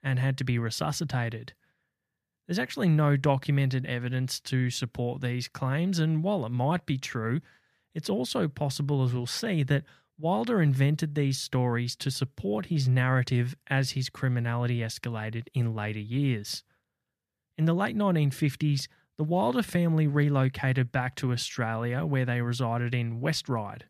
and had to be resuscitated. There’s actually no documented evidence to support these claims, and while it might be true, it’s also possible, as we’ll see, that Wilder invented these stories to support his narrative as his criminality escalated in later years. In the late 1950s, the Wilder family relocated back to Australia, where they resided in West Ride,